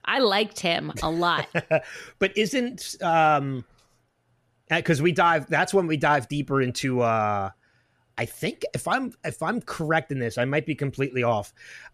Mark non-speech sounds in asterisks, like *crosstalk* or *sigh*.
I liked him a lot. *laughs* but isn't um cuz we dive that's when we dive deeper into uh I think if I'm if I'm correct in this, I might be completely off.